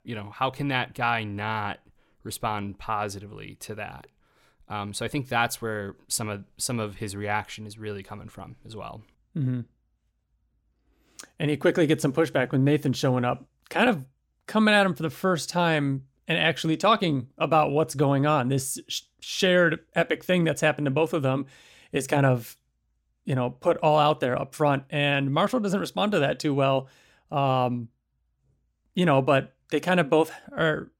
you know how can that guy not respond positively to that um, so i think that's where some of some of his reaction is really coming from as well mm-hmm and he quickly gets some pushback when Nathan's showing up, kind of coming at him for the first time and actually talking about what's going on. This sh- shared epic thing that's happened to both of them is kind of, you know, put all out there up front. And Marshall doesn't respond to that too well. Um, you know, but they kind of both are